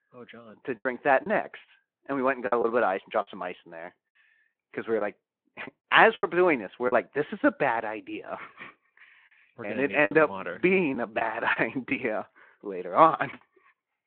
Oh, John. To drink that next. And we went and got a little bit of ice and dropped some ice in there. Because we we're like, as we're doing this, we're like, this is a bad idea. We're and it ended up water. being a bad idea later on.